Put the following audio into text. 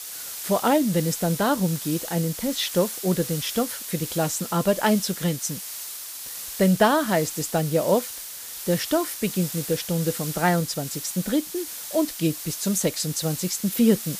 vor allem wenn es dann darum geht, einen Teststoff oder den Stoff für die Klassenarbeit einzugrenzen. Denn da heißt es dann ja oft, der Stoff beginnt mit der Stunde vom 23.3. und geht bis zum